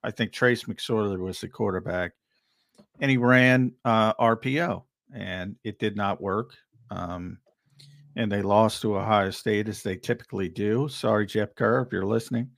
I think Trace McSorley was the quarterback, and he ran uh, RPO, and it did not work. Um, and they lost to Ohio State as they typically do. Sorry, Jeff Kerr, if you're listening.